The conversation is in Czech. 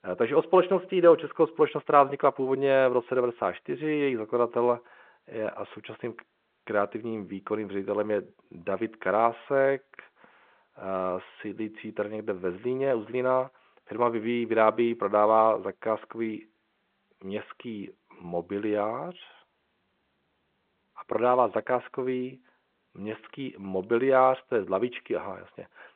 Takže o společnosti jde o českou společnost, která vznikla původně v roce 1994. Jejich zakladatel je a současným kreativním výkonným ředitelem je David Karásek, sídlící tady někde ve Zlíně, u Zlína. Firma vyvíjí, vyrábí, prodává zakázkový městský mobiliář a prodává zakázkový městský mobiliář, to je z lavičky, aha, jasně,